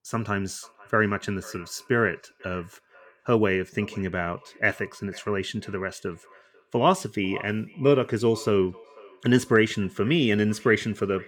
sometimes very much in the sort of spirit of her way of thinking about ethics and its relation to the rest of philosophy. And Murdoch is also an inspiration for me and an inspiration for the